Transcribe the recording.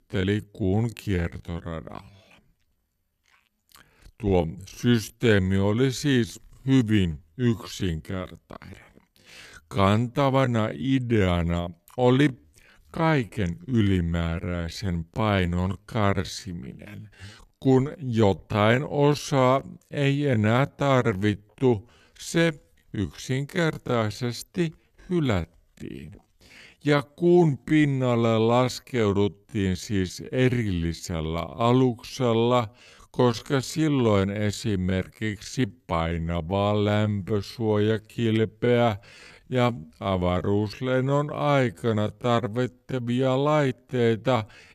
kuun kiertoradalla. Tuo systeemi oli siis hyvin yksinkertainen. Kantavana ideana oli kaiken ylimääräisen painon karsiminen. Kun jotain osaa ei enää tarvittu, se yksinkertaisesti hylättiin. Ja kuun pinnalle laskeuduttiin siis erillisellä aluksella, koska silloin esimerkiksi painavaa lämpösuojakilpeä ja avaruuslenon aikana tarvittavia laitteita